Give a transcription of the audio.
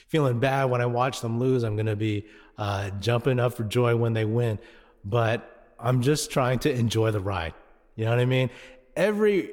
feeling bad when I watch them lose. I'm going to be uh jumping up for joy when they win, but I'm just trying to enjoy the ride. You know what I mean? Every